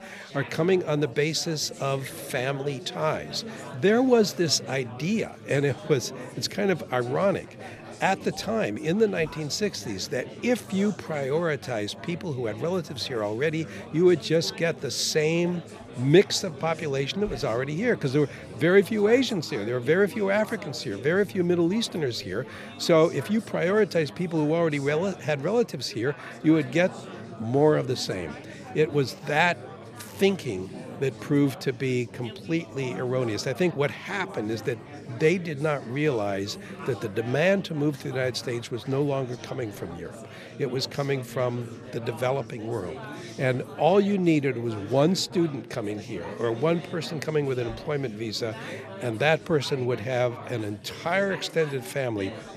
are coming on the basis of family ties there was this idea and it was it's kind of ironic at the time, in the 1960s, that if you prioritize people who had relatives here already, you would just get the same mix of population that was already here because there were very few Asians here. There were very few Africans here, very few Middle Easterners here. So if you prioritize people who already re- had relatives here, you would get more of the same. It was that thinking that proved to be completely erroneous. I think what happened is that they did not realize that the demand to move to the United States was no longer coming from Europe. It was coming from the developing world. And all you needed was one student coming here or one person coming with an employment visa, and that person would have an entire extended family